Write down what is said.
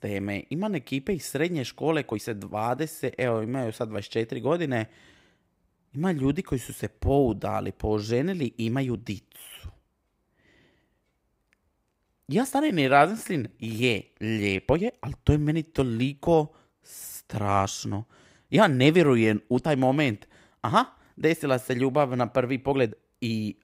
teme, ima ekipe iz srednje škole koji se 20, evo imaju sad 24 godine, ima ljudi koji su se poudali, poženili, imaju dicu. Ja stane ne razmislim, je, lijepo je, ali to je meni toliko strašno. Ja ne vjerujem u taj moment. Aha, desila se ljubav na prvi pogled i